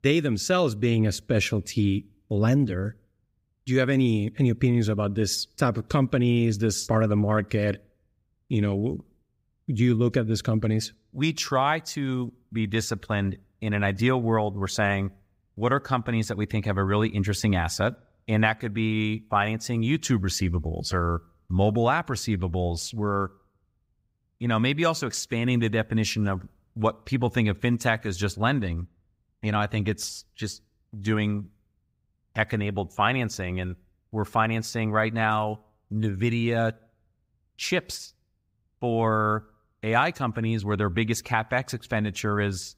they themselves being a specialty lender. Do you have any any opinions about this type of companies, this part of the market? you know do you look at these companies? We try to be disciplined in an ideal world we're saying what are companies that we think have a really interesting asset? And that could be financing YouTube receivables or mobile app receivables. We're, you know, maybe also expanding the definition of what people think of fintech as just lending. You know, I think it's just doing tech enabled financing and we're financing right now Nvidia chips for AI companies where their biggest CapEx expenditure is,